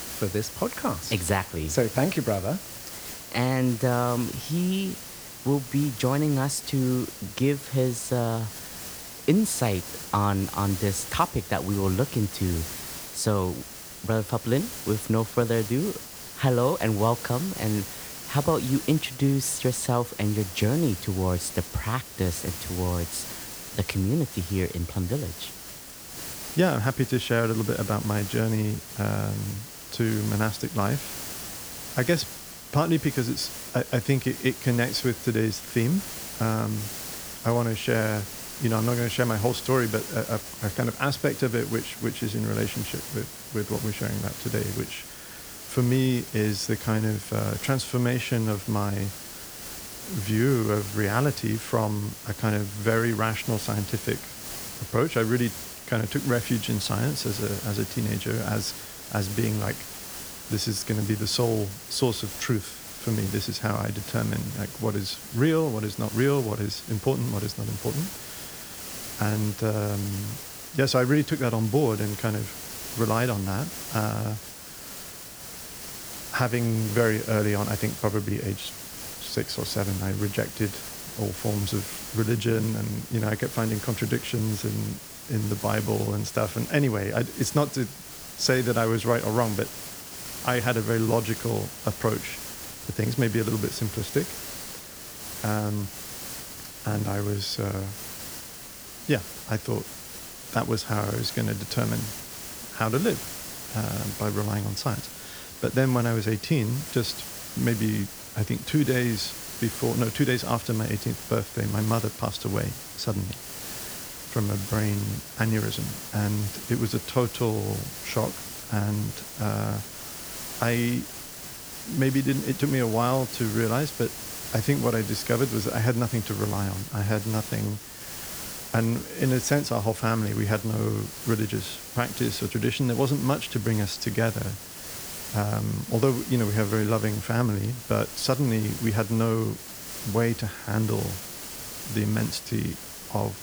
for this podcast. Exactly. So, thank you, brother. And um, he will be joining us to give his uh, insight on, on this topic that we will look into. So, brother Faplin, with no further ado, Hello and welcome. And how about you introduce yourself and your journey towards the practice and towards the community here in Plum Village? Yeah, I'm happy to share a little bit about my journey um, to monastic life. I guess partly because it's, I, I think it, it connects with today's theme. Um, I want to share, you know, I'm not going to share my whole story, but a, a, a kind of aspect of it, which which is in relationship with with what we're sharing about today, which. For me, is the kind of uh, transformation of my view of reality from a kind of very rational scientific approach. I really kind of took refuge in science as a as a teenager, as as being like, this is going to be the sole source of truth for me. This is how I determine like what is real, what is not real, what is important, what is not important. And um, yes, yeah, so I really took that on board and kind of relied on that. Uh, having very early on i think probably age six or seven i rejected all forms of religion and you know i kept finding contradictions in in the bible and stuff and anyway I, it's not to say that i was right or wrong but i had a very logical approach to things maybe a little bit simplistic um, and i was uh, yeah i thought that was how i was going to determine how to live uh, by relying on science. But then when I was 18, just maybe I think two days before, no, two days after my 18th birthday, my mother passed away suddenly from a brain aneurysm. And it was a total shock. And uh, I maybe didn't, it took me a while to realize, but I think what I discovered was that I had nothing to rely on. I had nothing and in a sense, our whole family, we had no religious practice or tradition. there wasn't much to bring us together. Um, although, you know, we have a very loving family, but suddenly we had no way to handle the immensity of